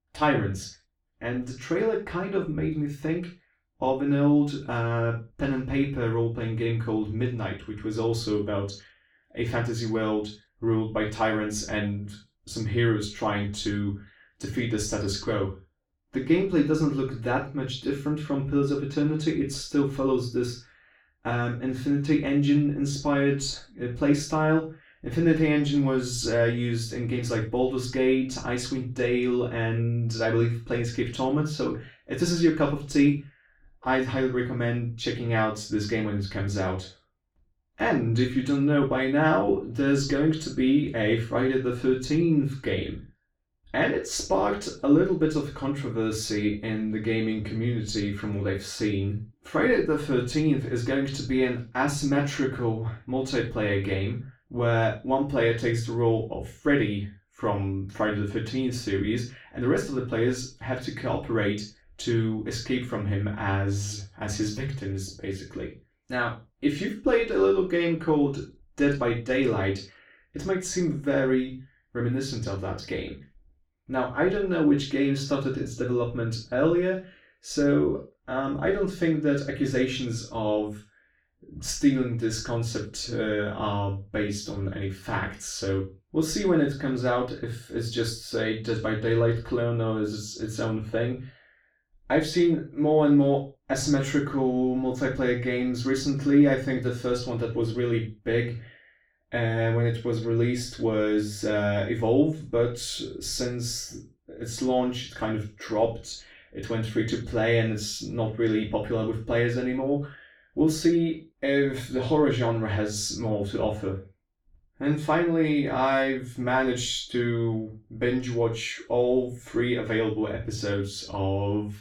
tyrants. And the trailer kind of made me think of an old uh, pen and paper role playing game called Midnight, which was also about a fantasy world ruled by tyrants and some heroes trying to defeat the status quo. The gameplay doesn't look that much different from Pillars of Eternity, it still follows this um, Infinity Engine inspired uh, playstyle. Infinity Engine was uh, used in games like Baldur's Gate, Icewind Dale, and I believe Planescape Torment, so if this is your cup of tea, I'd highly recommend checking out this game when it comes out. And if you don't know by now, there's going to be a Friday the 13th game. And it sparked a little bit of controversy in the gaming community. From what they've seen, Friday the 13th is going to be an asymmetrical multiplayer game where one player takes the role of Freddy from Friday the 13th series, and the rest of the players have to cooperate to escape from him as as his victims. Basically, now if you've played a little game called Dead by Daylight, it might seem very reminiscent of that game. Now I don't know which game started its development earlier, so um, I don't think that accusations of stealing this concept uh, are based on any facts. So we'll see when it comes out if it's just say just by Daylight clone or is it's its own thing. I've seen more and more asymmetrical multiplayer games recently. I think the first one that was really big and uh, when it was released was uh, evolve but since its launch it kind of dropped it went free to play and it's not really popular with players anymore we'll see if the horror genre has more to offer and finally i've managed to binge watch all three available episodes of